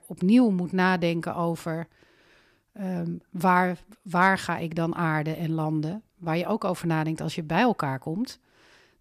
opnieuw moet nadenken over. Um, waar, waar ga ik dan aarde en landen? Waar je ook over nadenkt als je bij elkaar komt.